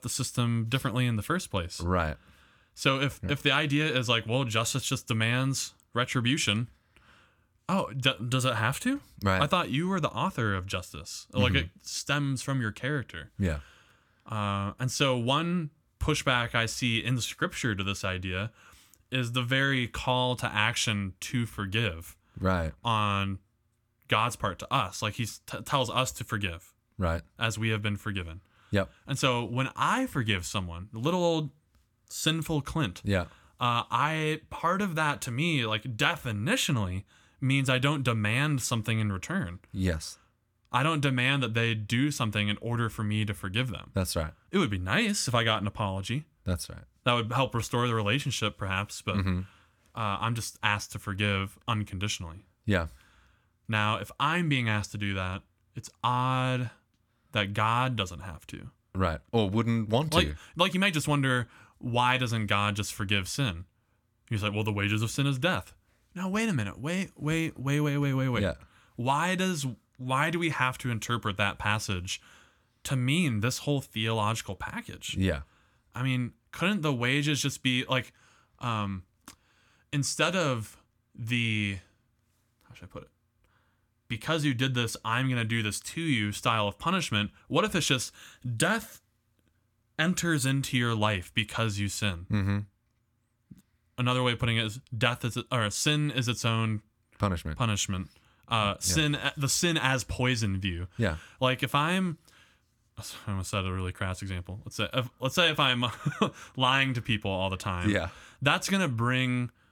the system differently in the first place? Right. So if right. if the idea is like well justice just demands retribution, oh, d- does it have to? Right. I thought you were the author of justice, mm-hmm. like it stems from your character. Yeah. Uh, and so one pushback I see in the scripture to this idea is the very call to action to forgive. Right. On God's part to us like he t- tells us to forgive. Right. As we have been forgiven. Yep. And so when I forgive someone, the little old sinful Clint. Yeah. Uh, I part of that to me like definitionally means I don't demand something in return. Yes. I don't demand that they do something in order for me to forgive them. That's right. It would be nice if I got an apology. That's right. That would help restore the relationship perhaps, but mm-hmm. uh, I'm just asked to forgive unconditionally. Yeah. Now, if I'm being asked to do that, it's odd that God doesn't have to. Right. Or wouldn't want like, to. Like you might just wonder, why doesn't God just forgive sin? He's like, well, the wages of sin is death. Now wait a minute. Wait, wait, wait, wait, wait, wait, wait. Yeah. Why does why do we have to interpret that passage to mean this whole theological package? Yeah. I mean, couldn't the wages just be like, um instead of the how should I put it? Because you did this, I'm gonna do this to you. Style of punishment. What if it's just death enters into your life because you sin? Mm-hmm. Another way of putting it is death. is or sin is its own punishment. Punishment. Uh, yeah. Sin. The sin as poison view. Yeah. Like if I'm, I'm going set a really crass example. Let's say. If, let's say if I'm lying to people all the time. Yeah. That's gonna bring.